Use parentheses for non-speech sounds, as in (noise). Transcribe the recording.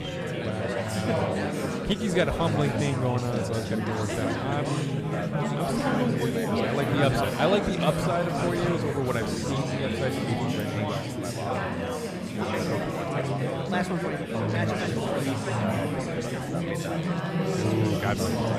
Got uh, (laughs) Kiki's got a fumbling thing going on, so that's got to get worked out. I'm I'm still gonna go with Corey Davis. I like the upside. I like the upside of Corey Davis over what I've seen the upside to be from Brandon Cooks this year. Okay, so far, yeah. Last one for you. Matchup at Detroit. Chris Godwin. Ooh, God mode.